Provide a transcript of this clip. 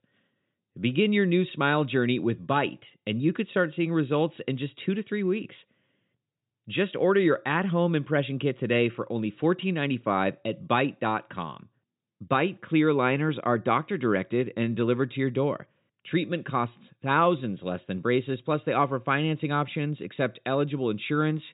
Begin your new smile journey with Byte, and you could start seeing results in just two to three weeks. Just order your at-home impression kit today for only $14.95 at Byte.com. Byte clear liners are doctor-directed and delivered to your door. Treatment costs thousands less than braces, plus they offer financing options, accept eligible insurance,